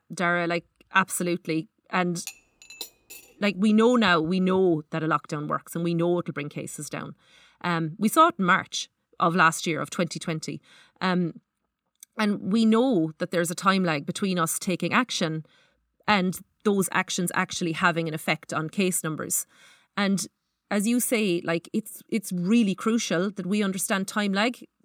Dara, like absolutely. And like we know now, we know that a lockdown works and we know it'll bring cases down. Um we saw it in March of last year of 2020. Um and we know that there's a time lag between us taking action and those actions actually having an effect on case numbers. And as you say, like it's it's really crucial that we understand time lag